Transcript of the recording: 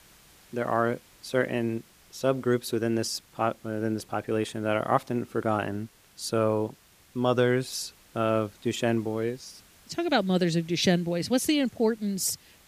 there are certain subgroups within this po- within this population that are often forgotten. So, mothers of Duchenne boys. Talk about mothers of Duchenne boys. What's the importance?